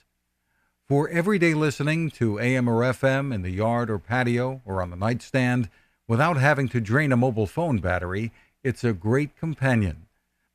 For everyday listening to AM or FM in the yard or patio or on the nightstand without having to drain a mobile phone battery, it's a great companion.